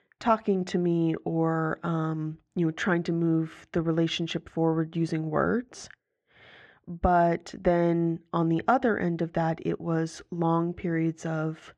talking to me or um, you know trying to move the relationship forward using words. But then on the other end of that it was long periods of